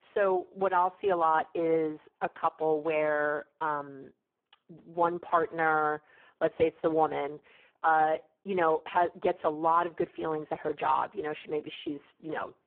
so what i'll see a lot is a couple where um, one partner let's say it's the woman uh, you know ha- gets a lot of good feelings at her job you know she maybe she's you know